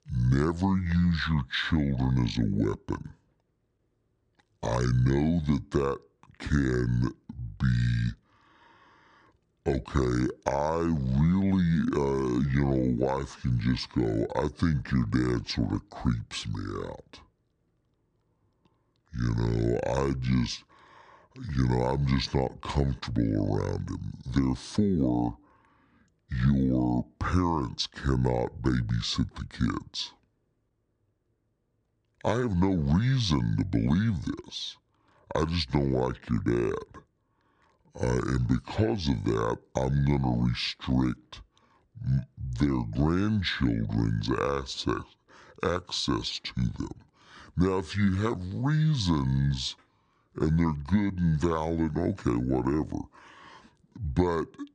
never use your children as a weapon. I know that that can be okay. I really, uh, you know, a wife can just go, I think your dad sort of creeps me out. You know, I just, you know, I'm just not comfortable around him. Therefore, your parents cannot babysit the kids. I have no reason to believe this. I just don't like your dad. Uh, and because of that, I'm going to restrict their grandchildren's access, access to them. Now, if you have reasons and they're good and valid, okay, whatever. But